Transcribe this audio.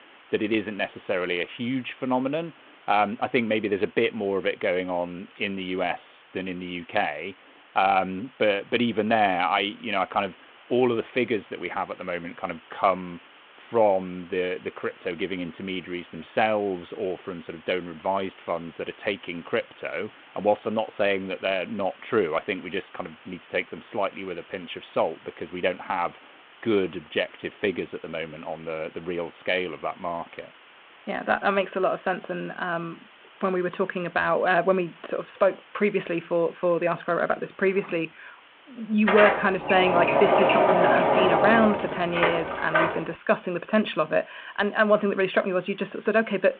that it isn't necessarily a huge phenomenon. Um, I think maybe there's a bit more of it going on in the US than in the UK. Um, but but even there, I you know I kind of all of the figures that we have at the moment kind of come from the the crypto giving intermediaries themselves or from sort of donor advised funds that are taking crypto. And whilst I'm not saying that they're not true, I think we just kind of need to take them slightly with a pinch of salt because we don't have. Good objective figures at the moment on the the real scale of that market. Yeah, that, that makes a lot of sense. And um, when we were talking about uh, when we sort of spoke previously for for the article I wrote about this previously, you were kind of saying like this is something that has been around for ten years and we've been discussing the potential of it. And and one thing that really struck me was you just sort of said okay, but